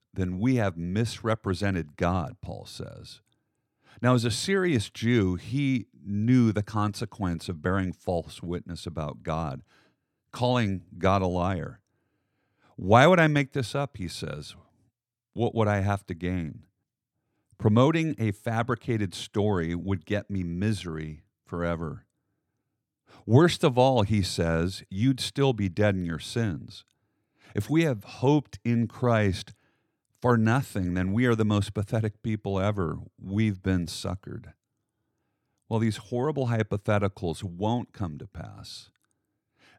then we have misrepresented God, Paul says. Now, as a serious Jew, he knew the consequence of bearing false witness about God, calling God a liar. Why would I make this up? He says. What would I have to gain? promoting a fabricated story would get me misery forever worst of all he says you'd still be dead in your sins. if we have hoped in christ for nothing then we are the most pathetic people ever we've been suckered well these horrible hypotheticals won't come to pass